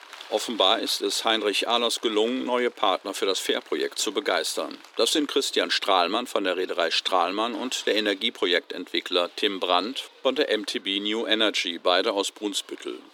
Offenbar ist es Heinrich Ahlers gelungen, neue Partner für das Fährprojekt zu begeistern. Das sind Christian Strahlmann von der Reederei Strahlmann und der Energieprojektentwickler Tim Brandt von der MTB New Energy, beide aus Brunsbüttel.